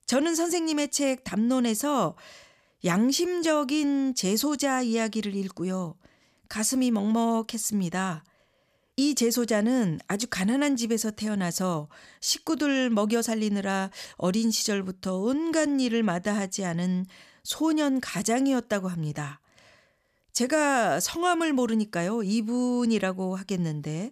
저는 선생님의 책 담론에서 양심적인 제소자 이야기를 읽고요. 가슴이 먹먹했습니다. 이 제소자는 아주 가난한 집에서 태어나서 식구들 먹여 살리느라 어린 시절부터 온갖 일을 마다하지 않은 소년 가장이었다고 합니다. 제가 성함을 모르니까요. 이분이라고 하겠는데